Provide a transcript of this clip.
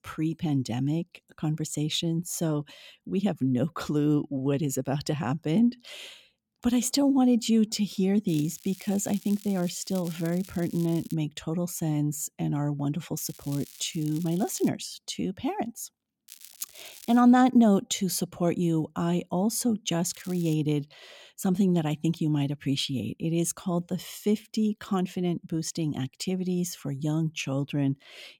pre pandemic conversation. So we have no clue what is about to happen. But I still wanted you to hear these because I think they are still very pertinent, make total sense, and are a wonderful support to my listeners, to parents. And on that note, to support you, I also just created something that I think you might appreciate. It is called the 50 Confident Boosting Activities for Young Children.